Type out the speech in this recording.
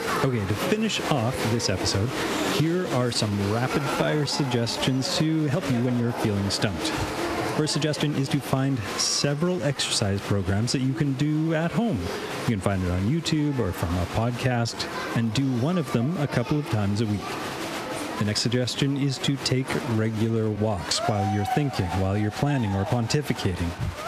Okay, to finish off this episode, here are some rapid fire suggestions to help you when you're feeling stumped. First suggestion is to find several exercise programs that you can do at home. You can find it on YouTube or from a podcast and do one of them a couple of times a week. The next suggestion is to take regular walks while you're thinking, while you're planning or pontificating.